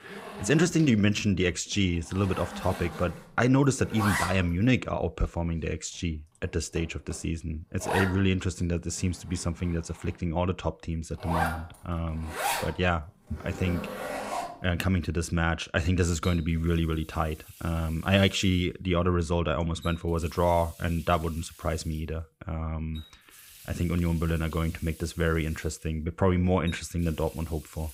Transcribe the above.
It's interesting that you mentioned the XG. It's a little bit off topic, but I noticed that even Bayern Munich are outperforming the XG at this stage of the season. It's a really interesting that this seems to be something that's afflicting all the top teams at the moment. Um, but yeah, I think uh, coming to this match, I think this is going to be really, really tight. Um, I actually the other result I almost went for was a draw, and that wouldn't surprise me either. Um, I think Union Berlin are going to make this very interesting, but probably more interesting than Dortmund hoped for.